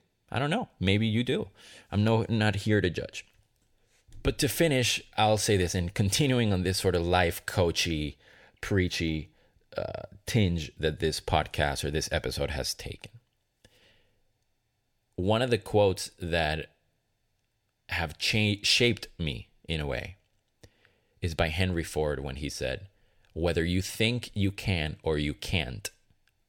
I don't know. Maybe you do. I'm no, not here to judge. But to finish, I'll say this and continuing on this sort of life coachy, preachy uh, tinge that this podcast or this episode has taken. One of the quotes that have cha- shaped me in a way is by Henry Ford when he said, Whether you think you can or you can't.